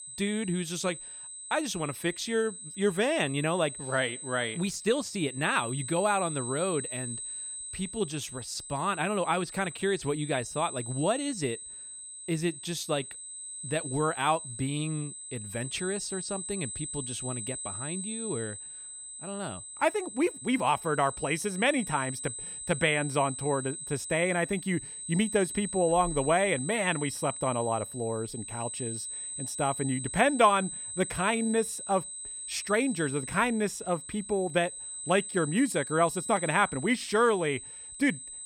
dude who's just like i just want to fix your your van you know like right right we still see it now you go out on the road and people just respond i don't know i was kind of curious what you guys thought like what is it is it just like that we're out being adventurous or something and people just want to get behind you or i don't know i think we've we've offered our places many times to to bands on tour to, to stay and i think you you meet those people along the way and man we slept on a lot of floors and couches and stuff and you depend on the kindness of strangers or the kindness of people that like your music, or else it's not going to happen. We surely,